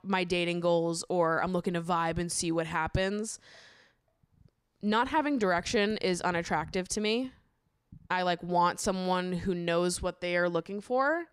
my dating goals or I'm looking to vibe and see what happens, not having direction is unattractive to me. I like want someone who knows what they are looking for.